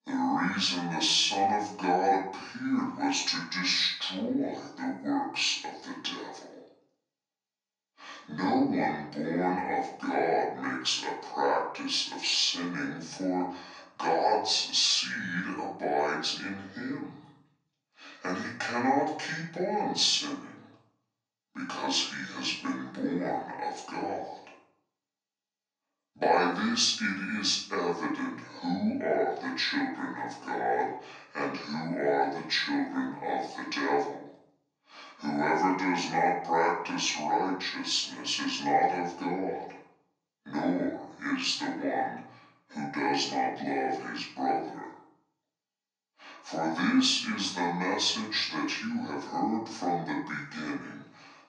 The reason the Son of God appeared was to destroy the works of the devil. No one born of God makes a practice of sinning, for God's seed abides in him, and he cannot keep on sinning, because he has been born of God. By this it is evident who are the children of God and who are the children of the devil. Whoever does not practice righteousness is not of God, nor is the one who does not love his brother. For this is the message that you have heard from the beginning,